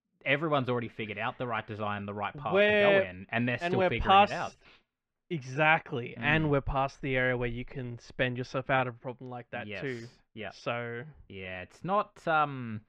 everyone's already figured out the right design, the right path we're, to go in, and they're and still we're figuring past, it out. Exactly, mm. and we're past the area where you can spend yourself out of a problem like that yes. too. Yeah. So yeah, it's not. um